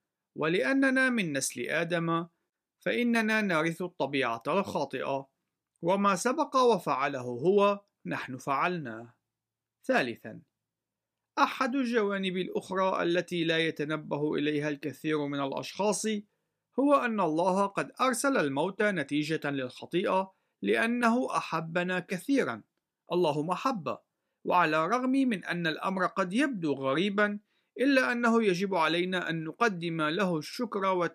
ولأننا من نسل آدم فإننا نرث الطبيعة الخاطئة، وما سبق وفعله هو نحن فعلناه. ثالثاً: احد الجوانب الاخرى التي لا يتنبه اليها الكثير من الاشخاص هو ان الله قد ارسل الموت نتيجه للخطيئه لانه احبنا كثيرا الله محبه وعلى الرغم من ان الامر قد يبدو غريبا الا انه يجب علينا ان نقدم له الشكر